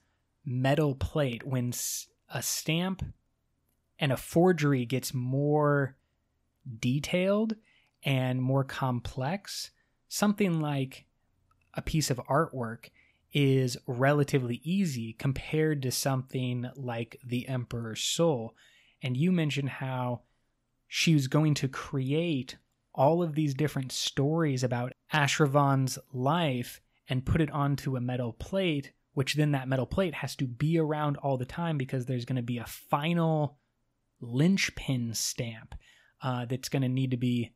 metal plate when a stamp and a forgery gets more detailed and more complex, something like a piece of artwork is relatively easy compared to something like the Emperor's Soul. And you mentioned how she was going to create. All of these different stories about Ashravan's life and put it onto a metal plate, which then that metal plate has to be around all the time because there's gonna be a final linchpin stamp uh, that's gonna need to be